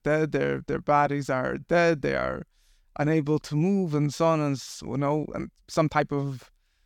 dead. Their their bodies are dead. They are unable to move, and so on, and you so know, and, so and some type of